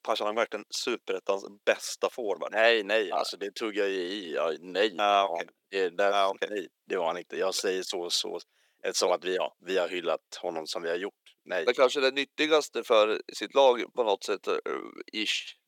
Pashang verkligen superettans bästa forward? Nej, nej, alltså det tog jag i. Nej, ah, okay. ja, det, är ah, okay. det var han inte. Jag säger så, så att vi har, vi har hyllat honom som vi har gjort. Det kanske är det nyttigaste för sitt lag, på något sätt. Uh, ish.